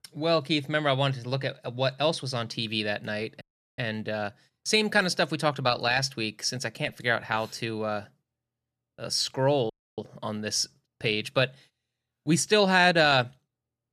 Well, Keith, remember I wanted to look at what else was on TV that night and uh same kind of stuff we talked about last week, since I can't figure out how to uh, uh scroll on this page, but we still had uh